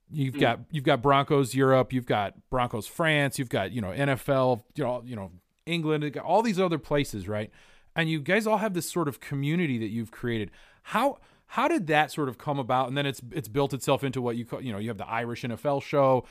You've mm-hmm. got you've got Broncos Europe, you've got Broncos France, you've got you know NFL, you know you know England, you got all these other places, right? And you guys all have this sort of community that you've created. How how did that sort of come about? And then it's it's built itself into what you call, you know you have the Irish NFL show.